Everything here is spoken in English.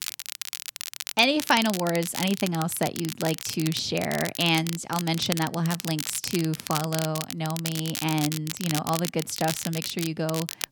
any final words anything else that you'd like to share and i'll mention that we'll have links to follow naomi and you know all the good stuff so make sure you go